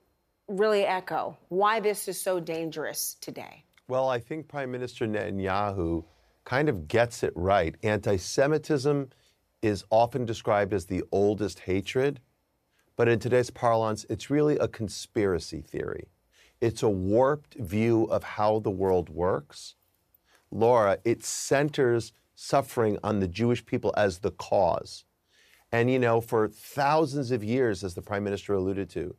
really echo why this is so dangerous today well i think prime minister netanyahu kind of gets it right anti-semitism is often described as the oldest hatred but in today's parlance it's really a conspiracy theory it's a warped view of how the world works laura it centers suffering on the jewish people as the cause and you know for thousands of years as the prime minister alluded to